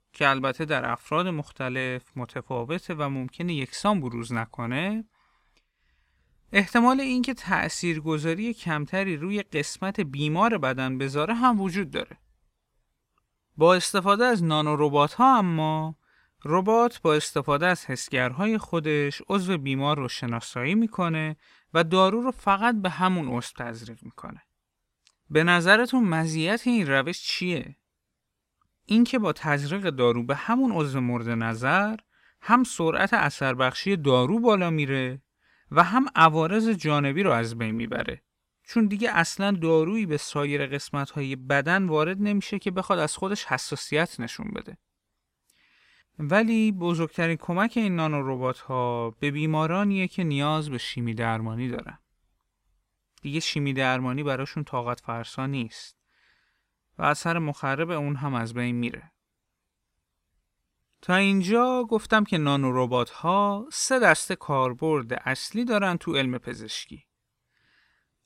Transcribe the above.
که البته در افراد مختلف متفاوته و ممکنه یکسان بروز نکنه احتمال اینکه تأثیرگذاری کمتری روی قسمت بیمار بدن بذاره هم وجود داره با استفاده از نانو روبات ها اما ربات با استفاده از حسگرهای خودش عضو بیمار رو شناسایی میکنه و دارو رو فقط به همون عضو تزریق میکنه. به نظرتون مزیت این روش چیه؟ اینکه با تزریق دارو به همون عضو مورد نظر هم سرعت اثر بخشی دارو بالا میره و هم عوارض جانبی رو از بین میبره. چون دیگه اصلا دارویی به سایر قسمت های بدن وارد نمیشه که بخواد از خودش حساسیت نشون بده. ولی بزرگترین کمک این نانو روبات ها به بیمارانیه که نیاز به شیمی درمانی دارن. دیگه شیمی درمانی براشون طاقت فرسا نیست و اثر مخرب اون هم از بین میره. تا اینجا گفتم که نانو روبات ها سه دسته کاربرد اصلی دارن تو علم پزشکی.